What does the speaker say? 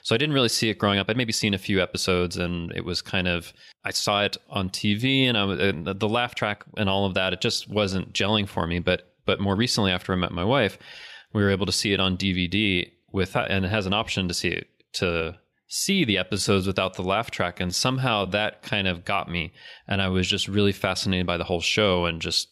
So I didn't really see it growing up. I'd maybe seen a few episodes and it was kind of, I saw it on TV and, I, and the laugh track and all of that. It just wasn't gelling for me. But, but more recently, after I met my wife, we were able to see it on DVD without, and it has an option to see it to. See the episodes without the laugh track and somehow that kind of got me and I was just really fascinated by the whole show and just,